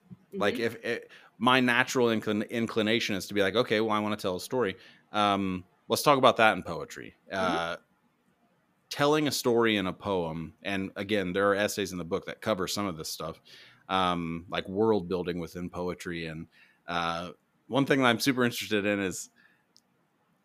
like if it, my natural incl- inclination is to be like, okay, well I want to tell a story. Um, let's talk about that in poetry mm-hmm. uh telling a story in a poem and again there are essays in the book that cover some of this stuff um like world building within poetry and uh one thing that i'm super interested in is